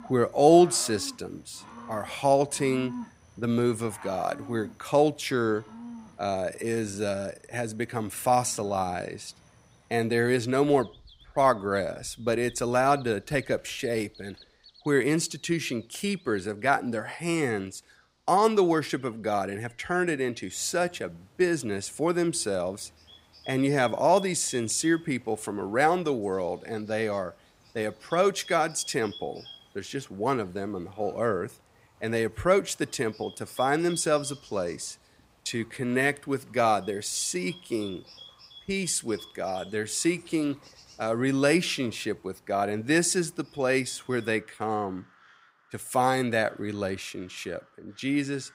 where old systems are halting the move of God where culture uh, is uh, has become fossilized and there is no more progress but it's allowed to take up shape and where institution keepers have gotten their hands on the worship of God and have turned it into such a business for themselves and you have all these sincere people from around the world and they are they approach God's temple there's just one of them on the whole earth and they approach the temple to find themselves a place to connect with God they're seeking peace with God they're seeking a relationship with God and this is the place where they come to find that relationship. And Jesus